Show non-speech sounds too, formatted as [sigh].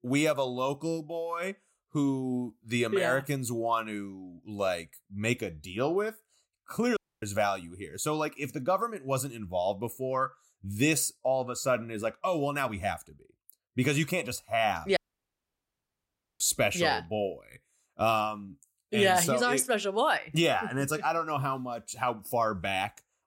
we have a local boy who the americans yeah. want to like make a deal with clearly there's value here so like if the government wasn't involved before this all of a sudden is like oh well now we have to be because you can't just have yeah special yeah. boy um, and yeah so he's our it, special boy yeah and it's like [laughs] i don't know how much how far back